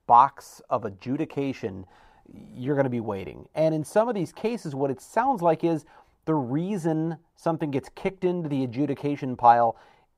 box of adjudication you're going to be waiting and in some of these cases what it sounds like is the reason something gets kicked into the adjudication pile